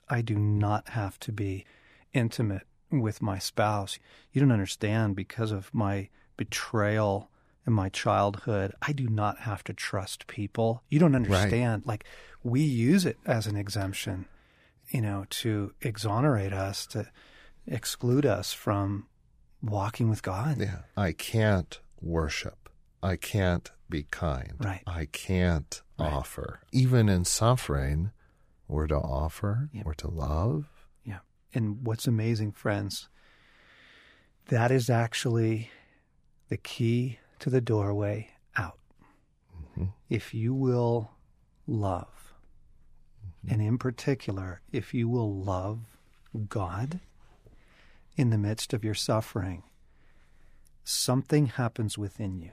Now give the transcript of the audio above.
I do not have to be intimate with my spouse. You don't understand because of my betrayal in my childhood. I do not have to trust people. You don't understand right. like we use it as an exemption, you know, to exonerate us, to exclude us from Walking with God yeah I can't worship, I can't be kind right. I can't right. offer even in suffering or to offer or yep. to love yeah and what's amazing, friends, that is actually the key to the doorway out. Mm-hmm. If you will love mm-hmm. and in particular, if you will love God. In the midst of your suffering, something happens within